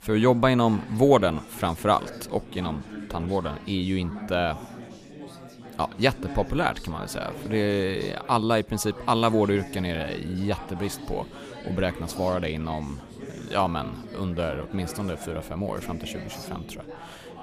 För att jobba inom vården framförallt och inom tandvården är ju inte ja, jättepopulärt kan man väl säga. För det är alla, i princip alla vårdyrken är det jättebrist på. att beräknas vara det inom, ja men under åtminstone 4-5 år fram till 2025 tror jag.